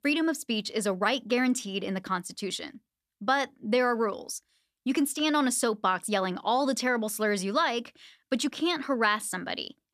of speech is a right guaranteed in the Constitution. But there are rules. You can stand on a soapbox yelling all the terrible slurs you like, but you can't harass somebody,